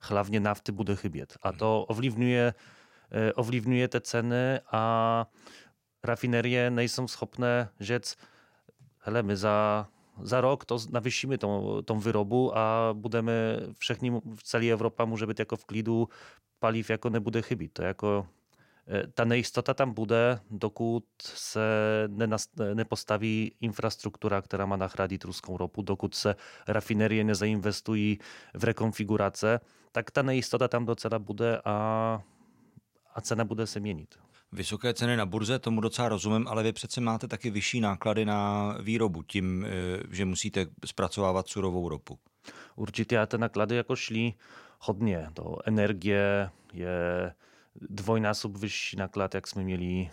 chlawnie nafty, budę chybiet. A to hmm. owliwnuje te ceny, a rafinerie nie są schopne ziec, my za, za rok to nawiesimy tą, tą wyrobu, a budemy, wszechni, w całej Europa może być jako w klidu, paliw, jako one budę chybić. to jako... ta nejistota tam bude, dokud se nepostaví ne, ne infrastruktura, která má nahradit ruskou ropu, dokud se rafinerie nezainvestují v rekonfigurace, tak ta nejistota tam docela bude a, a, cena bude se měnit. Vysoké ceny na burze, tomu docela rozumím, ale vy přece máte taky vyšší náklady na výrobu tím, že musíte zpracovávat surovou ropu. Určitě a ty náklady jako šly hodně. To energie je nasób wyjści na klat jakśmy mieli